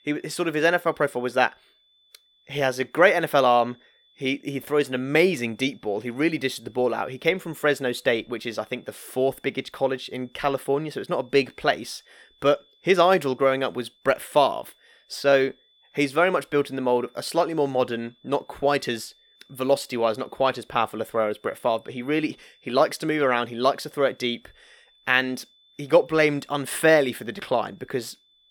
arm, he, sort of his NFL profile, was that he has a great NFL arm. He, he throws an amazing deep ball. He really dishes the ball out. He came from Fresno State, which is, I think, the fourth biggest college in California, so it's not a big place. But his idol growing up was Brett Favre. So. He's very much built in the mould of a slightly more modern, not quite as velocity-wise, not quite as powerful a thrower as Brett Favre, but he really, he likes to move around, he likes to throw it deep, and he got blamed unfairly for the decline, because,